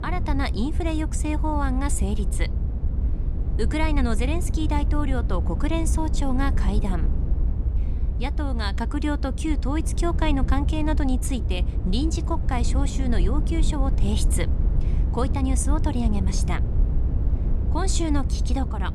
新たなインフレ抑制法案が成立ウクライナのゼレンスキー大統領と国連総長が会談野党が閣僚と旧統一教会の関係などについて臨時国会召集の要求書を提出こういったニュースを取り上げました今週の聞きどころ